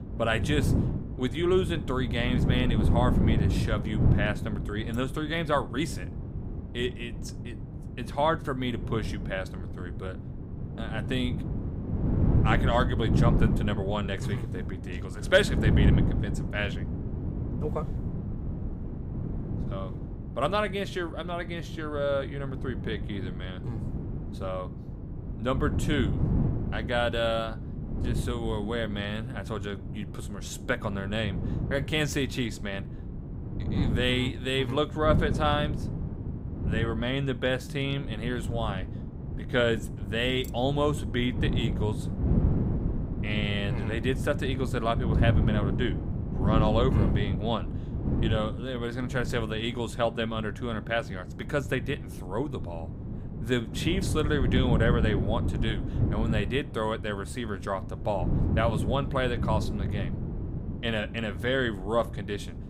but i just with you losing three games man it was hard for me to shove you past number three and those three games are recent it, it's it's it's hard for me to push you past number three but i think I can arguably jump them to number one next mm-hmm. week if they beat the Eagles, especially if they beat them in defensive fashion. Okay. So, but I'm not against your I'm not against your uh, your number three pick either, man. Mm. So, number two, I got uh just so we're aware, man. I told you you would put some respect on their name. I got Kansas City Chiefs, man. Mm-hmm. They they've mm-hmm. looked rough at times. They remain the best team, and here's why: because they almost beat the Eagles. And they did stuff to Eagles that a lot of people haven't been able to do. Run all over mm-hmm. them, being one. You know, everybody's gonna try to say well, the Eagles held them under 200 passing yards because they didn't throw the ball. The Chiefs literally were doing whatever they want to do, and when they did throw it, their receiver dropped the ball. That was one play that cost them the game. In a in a very rough condition.